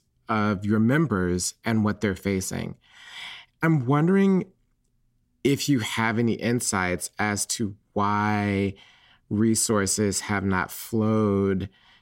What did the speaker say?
of your members and what they're facing. I'm wondering if you have any insights as to why resources have not flowed